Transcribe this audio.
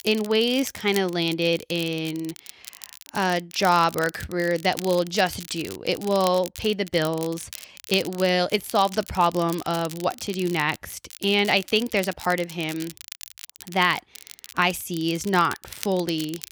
in ways kind of landed in a job or a career that will just do it will pay the bills it will it solve the problem of what to do next and i think there's a part of him that i see is not fully